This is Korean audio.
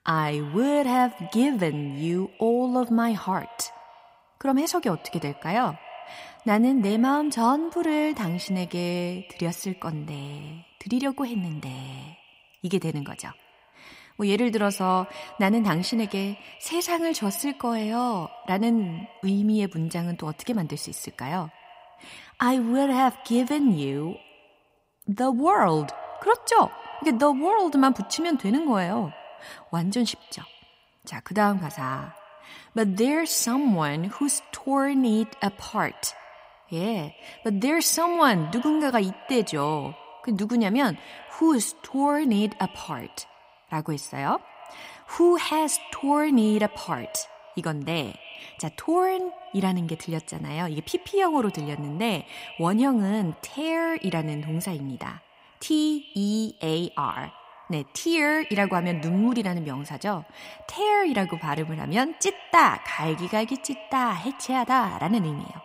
I would have given you all of my heart. 그럼 해석이 어떻게 될까요? 나는 내 마음 전부를 당신에게 드렸을 건데, 드리려고 했는데 이게 되는 거죠. 뭐 예를 들어서 나는 당신에게 세상을 줬을 거예요. 라는 의미의 문장은 또 어떻게 만들 수 있을까요? I would have given you The world. 그렇죠. 이렇게 the world만 붙이면 되는 거예요. 완전 쉽죠. 자, 그 다음 가사. But there's someone who's torn it apart. 예. Yeah. But there's someone. 누군가가 있대죠. 그 누구냐면 Who's torn it apart. 라고 했어요. Who has torn it apart. 이건데 자, torn... 이라는 게 들렸잖아요. 이게 PP형으로 들렸는데 원형은 tear 이라는 동사입니다. T-E-A-R 네, tear 이라고 하면 눈물이라는 명사죠. tear 이라고 발음을 하면 찢다, 갈기갈기 찢다, 해체하다 라는 의미예요.